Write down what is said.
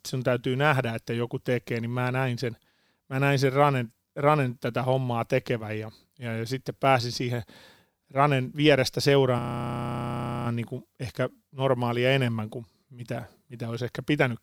sun täytyy nähdä, että joku tekee, niin mä näin sen, mä näin sen ranen, ranen, tätä hommaa tekevän ja, ja, sitten pääsin siihen ranen vierestä seuraan niin ehkä normaalia enemmän kuin mitä, mitä olisi ehkä